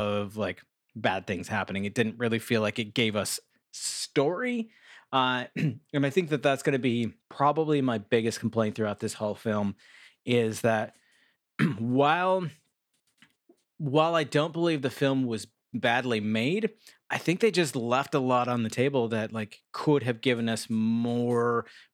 like bad things happening. It didn't really feel like it gave us story, uh, and I think that that's going to be probably my biggest complaint throughout this whole film. Is that while while I don't believe the film was badly made, I think they just left a lot on the table that like could have given us